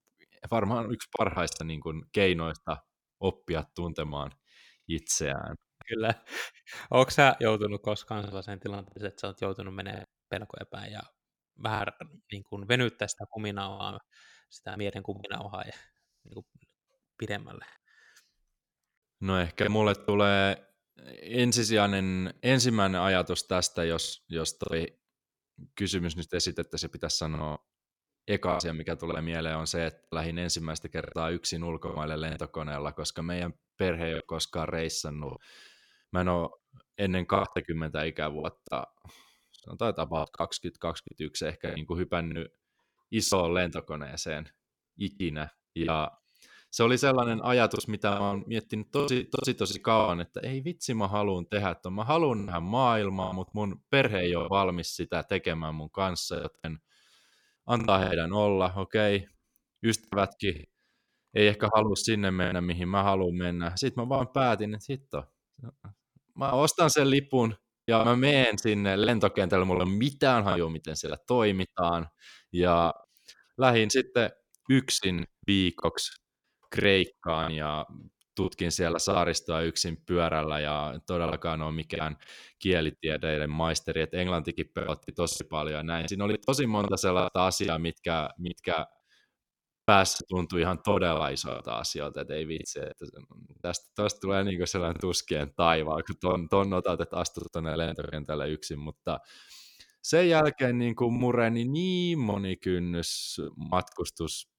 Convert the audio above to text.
varmaan yksi parhaista niinku keinoista oppia tuntemaan itseään. Kyllä, oletko sä joutunut koskaan sellaiseen tilanteeseen, että sä olet joutunut menemään pelkoja päin ja vähän niinku venyttää sitä kuminauhaa, sitä mieden kuminauhaa ja, niinku pidemmälle? No ehkä mulle tulee ensisijainen, ensimmäinen ajatus tästä, jos, jos toi kysymys nyt esitetään se pitäisi sanoa. Eka asia, mikä tulee mieleen, on se, että lähdin ensimmäistä kertaa yksin ulkomaille lentokoneella, koska meidän perhe ei ole koskaan reissannut. Mä en ole ennen 20 ikävuotta, sanotaan että about 20-21, ehkä niin kuin hypännyt isoon lentokoneeseen ikinä. Ja se oli sellainen ajatus, mitä mä oon miettinyt tosi, tosi, tosi kauan, että ei vitsi mä haluan tehdä, että mä haluan nähdä maailmaa, mutta mun perhe ei ole valmis sitä tekemään mun kanssa, joten antaa heidän olla, okei, ystävätkin ei ehkä halua sinne mennä, mihin mä haluan mennä. Sitten mä vaan päätin, että hito. mä ostan sen lipun ja mä menen sinne lentokentälle, mulla ei ole mitään hajua, miten siellä toimitaan ja lähin sitten yksin viikoksi Kreikkaan ja tutkin siellä saaristoa yksin pyörällä ja todellakaan on mikään kielitiedeiden maisteri, että englantikin pelotti tosi paljon ja näin. Siinä oli tosi monta sellaista asiaa, mitkä, mitkä, päässä tuntui ihan todella isoilta asioilta, että ei vitsi, että tästä, tästä tulee tuskeen niin sellainen tuskien taivaan, kun ton, ton otat, että astut tonne lentokentälle yksin, mutta sen jälkeen niinku mureni niin monikynnys